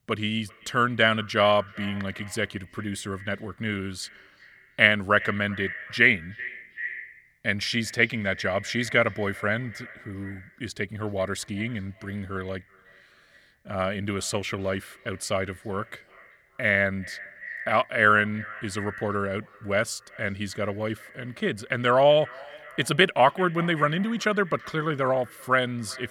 but he turned down a job being like executive producer of network news and recommended jane and she's taking that job she's got a boyfriend who is taking her water skiing and bringing her like uh, into a social life outside of work and aaron is a reporter out west and he's got a wife and kids and they're all it's a bit awkward when they run into each other, but clearly they're all friends, if